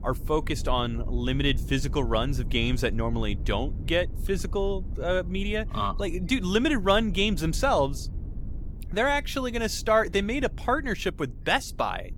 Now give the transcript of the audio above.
Are focused on limited physical runs of games that normally don't get physical uh, media. Uh. Like, dude, limited run games themselves, they're actually going to start. They made a partnership with Best Buy